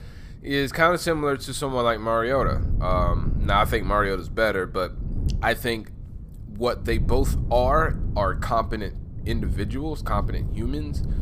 is kind of similar to someone like Mariota. Um, now, I think Mariota's better, but I think what they both are are competent individuals, competent humans.